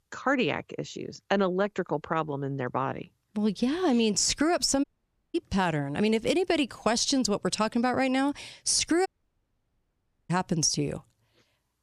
cardiac issues an electrical problem in their body. well yeah i mean screw up somebody's sleep pattern i mean if anybody questions what we're talking about right now screw what happens to you